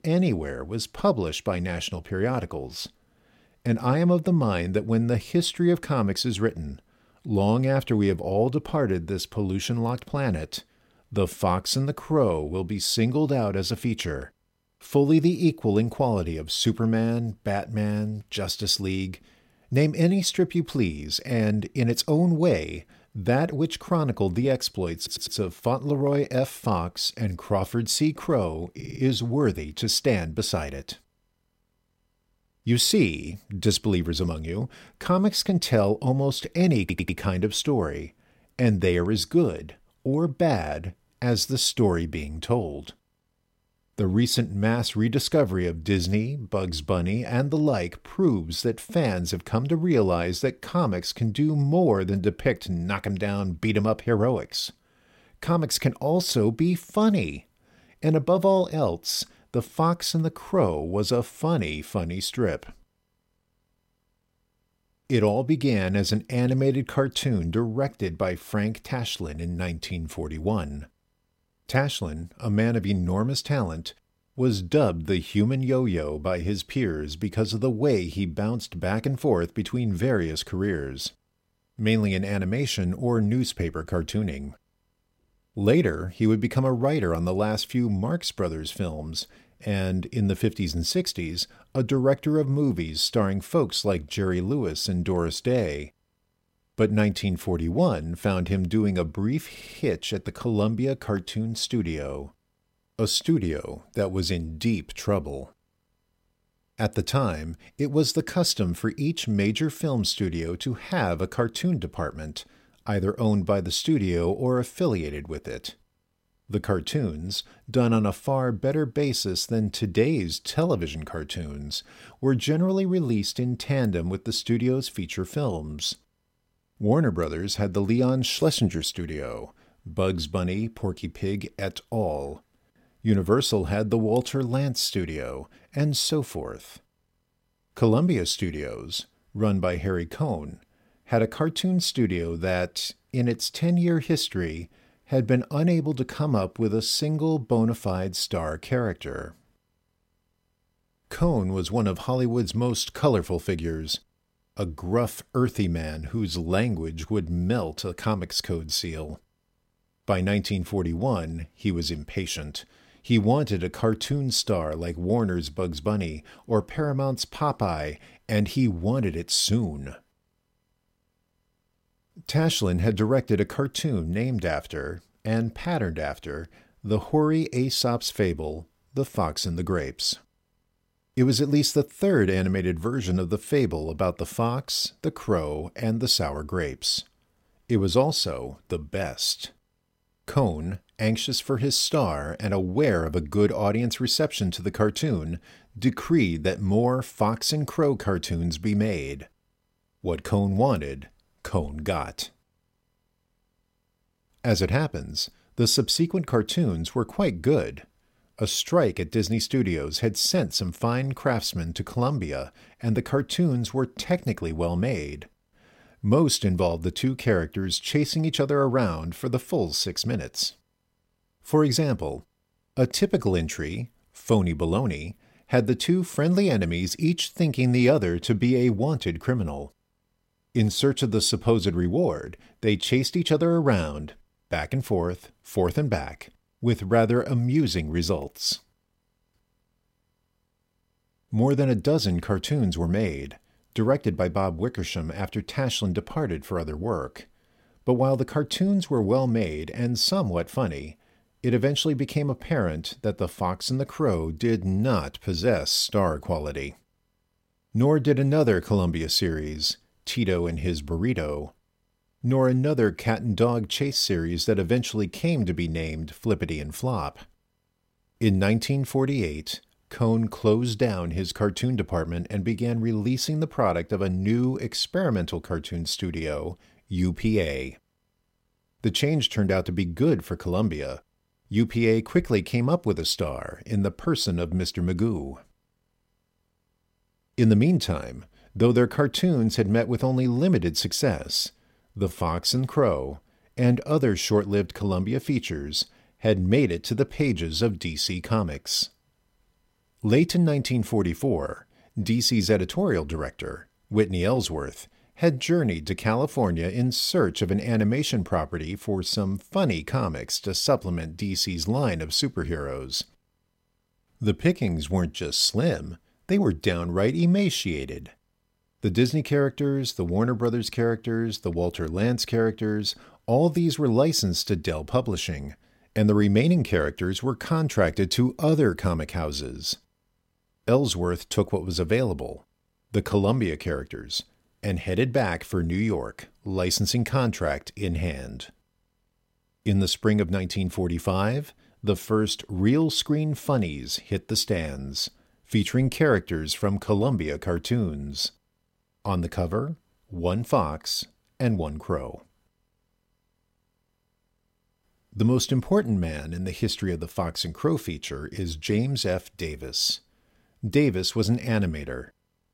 anywhere was published by national periodicals. And I am of the mind that when the history of comics is written, Long after we have all departed this pollution locked planet, The Fox and the Crow will be singled out as a feature. Fully the equal in quality of Superman, Batman, Justice League, name any strip you please, and, in its own way, that which chronicled the exploits of Fauntleroy F. Fox and Crawford C. Crow is worthy to stand beside it you see, disbelievers among you, comics can tell almost any kind of story, and they are as good or bad as the story being told. the recent mass rediscovery of disney, bugs bunny, and the like proves that fans have come to realize that comics can do more than depict knock 'em down, beat 'em up heroics. comics can also be funny. and above all else, the fox and the crow was a funny, funny strip. It all began as an animated cartoon directed by Frank Tashlin in 1941. Tashlin, a man of enormous talent, was dubbed the human yo yo by his peers because of the way he bounced back and forth between various careers, mainly in animation or newspaper cartooning. Later, he would become a writer on the last few Marx Brothers films and in the 50s and 60s a director of movies starring folks like Jerry Lewis and Doris Day but 1941 found him doing a brief hitch at the Columbia Cartoon Studio a studio that was in deep trouble at the time it was the custom for each major film studio to have a cartoon department either owned by the studio or affiliated with it the cartoons, done on a far better basis than today's television cartoons, were generally released in tandem with the studio's feature films. Warner Brothers had the Leon Schlesinger studio, Bugs Bunny, Porky Pig et al. Universal had the Walter Lance studio, and so forth. Columbia Studios, run by Harry Cohn, had a cartoon studio that, in its 10 year history, had been unable to come up with a single bona fide star character. Cone was one of Hollywood's most colorful figures, a gruff earthy man whose language would melt a comics code seal. By 1941, he was impatient. He wanted a cartoon star like Warner's Bugs Bunny or Paramount's Popeye, and he wanted it soon tashlin had directed a cartoon named after and patterned after the hoary aesop's fable the fox and the grapes it was at least the third animated version of the fable about the fox the crow and the sour grapes it was also the best. cone anxious for his star and aware of a good audience reception to the cartoon decreed that more fox and crow cartoons be made what cone wanted cone got. as it happens the subsequent cartoons were quite good a strike at disney studios had sent some fine craftsmen to columbia and the cartoons were technically well made most involved the two characters chasing each other around for the full six minutes for example a typical entry phony baloney had the two friendly enemies each thinking the other to be a wanted criminal. In search of the supposed reward, they chased each other around, back and forth, forth and back, with rather amusing results. More than a dozen cartoons were made, directed by Bob Wickersham after Tashlin departed for other work. But while the cartoons were well made and somewhat funny, it eventually became apparent that The Fox and the Crow did not possess star quality. Nor did another Columbia series cheeto and his burrito nor another cat and dog chase series that eventually came to be named flippity and flop in 1948 cohn closed down his cartoon department and began releasing the product of a new experimental cartoon studio upa the change turned out to be good for columbia upa quickly came up with a star in the person of mr magoo in the meantime Though their cartoons had met with only limited success, The Fox and Crow and other short lived Columbia features had made it to the pages of DC Comics. Late in 1944, DC's editorial director, Whitney Ellsworth, had journeyed to California in search of an animation property for some funny comics to supplement DC's line of superheroes. The pickings weren't just slim, they were downright emaciated. The Disney characters, the Warner Brothers characters, the Walter Lance characters, all these were licensed to Dell Publishing, and the remaining characters were contracted to other comic houses. Ellsworth took what was available, the Columbia characters, and headed back for New York, licensing contract in hand. In the spring of 1945, the first real screen funnies hit the stands, featuring characters from Columbia cartoons on the cover, one fox and one crow. The most important man in the history of the Fox and Crow feature is James F. Davis. Davis was an animator.